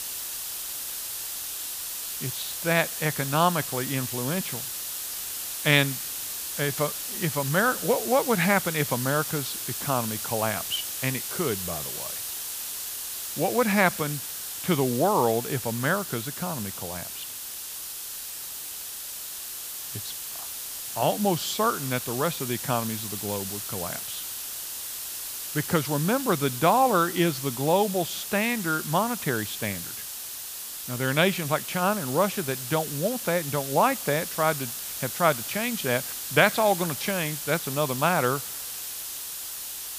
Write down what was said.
It's that economically influential. And if, uh, if Ameri- what, what would happen if America's economy collapsed? And it could, by the way. What would happen to the world if America's economy collapsed? It's almost certain that the rest of the economies of the globe would collapse. Because remember, the dollar is the global standard, monetary standard. Now, there are nations like China and Russia that don't want that and don't like that, Tried to have tried to change that. That's all going to change. That's another matter.